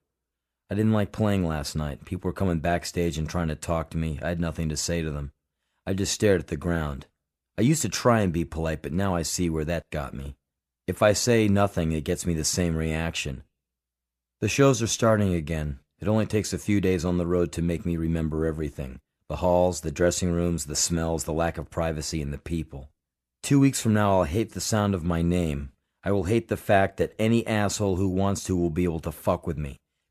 I didn't like playing last night. People were coming backstage and trying to talk to me. I had nothing to say to them. I just stared at the ground. I used to try and be polite, but now I see where that got me. If I say nothing, it gets me the same reaction. The shows are starting again. It only takes a few days on the road to make me remember everything. The halls, the dressing rooms, the smells, the lack of privacy, and the people. Two weeks from now, I'll hate the sound of my name. I will hate the fact that any asshole who wants to will be able to fuck with me.